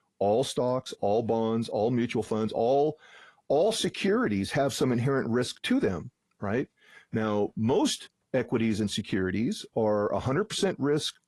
All stocks, all bonds, all mutual funds, all all securities have some inherent risk to them. Right now, most equities and securities are 100% risk.